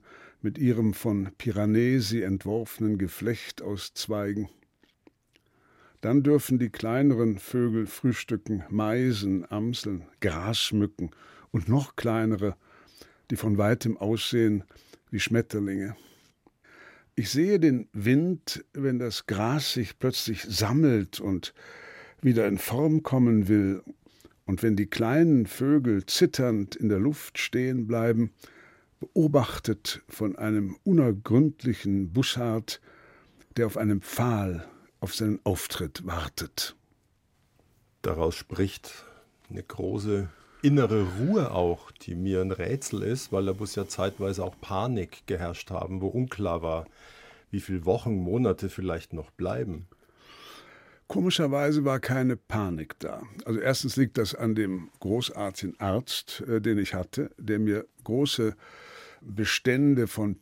mit ihrem von Piranesi entworfenen Geflecht aus Zweigen. Dann dürfen die kleineren Vögel Frühstücken, Meisen, Amseln, Grasmücken und noch kleinere, die von Weitem aussehen, wie Schmetterlinge. Ich sehe den Wind, wenn das Gras sich plötzlich sammelt und wieder in Form kommen will, und wenn die kleinen Vögel zitternd in der Luft stehen bleiben, beobachtet von einem unergründlichen Bussard, der auf einem Pfahl auf seinen Auftritt wartet. Daraus spricht eine große innere Ruhe auch, die mir ein Rätsel ist, weil da muss ja zeitweise auch Panik geherrscht haben, wo unklar war, wie viele Wochen, Monate vielleicht noch bleiben. Komischerweise war keine Panik da. Also erstens liegt das an dem großartigen Arzt, den ich hatte, der mir große Bestände von